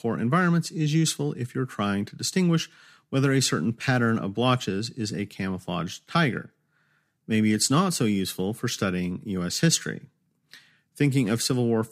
environments is useful if you're trying to distinguish whether a certain pattern of blotches is a camouflaged tiger. Maybe it's not so useful for studying U.S. history. Thinking of Civil War